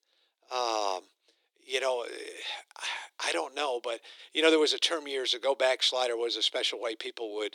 You know. I, I don't know, but you know, there was a term years ago backslider was a special way people would